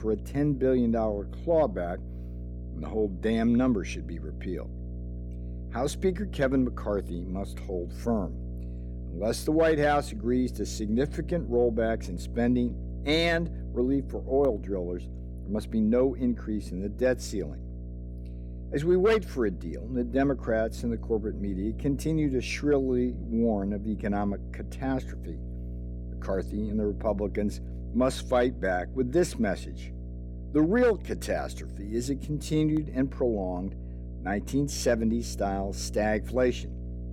a $10 billion clawback and the whole damn number should be repealed. house speaker kevin mccarthy must hold firm. unless the white house agrees to significant rollbacks in spending and relief for oil drillers, there must be no increase in the debt ceiling. as we wait for a deal, the democrats and the corporate media continue to shrilly warn of the economic catastrophe. mccarthy and the republicans must fight back with this message. The real catastrophe is a continued and prolonged 1970s style stagflation,